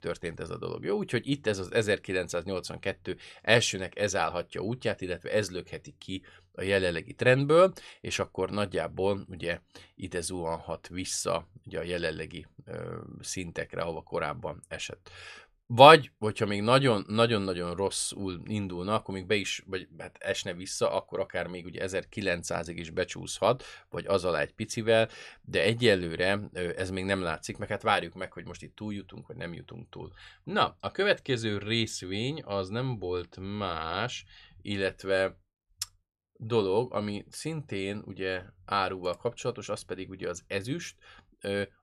ez a dolog. Jó, úgyhogy itt ez az 1982 elsőnek ez állhatja útját, illetve ez lögheti ki a jelenlegi trendből, és akkor nagyjából ugye ide zuhanhat vissza ugye a jelenlegi ö, szintekre, ahova korábban esett. Vagy, hogyha még nagyon-nagyon-nagyon rosszul indulnak, akkor még be is, vagy, hát esne vissza, akkor akár még ugye 1900-ig is becsúszhat, vagy az alá egy picivel, de egyelőre ez még nem látszik, mert hát várjuk meg, hogy most itt túljutunk, vagy nem jutunk túl. Na, a következő részvény az nem volt más, illetve dolog, ami szintén ugye áruval kapcsolatos, az pedig ugye az ezüst,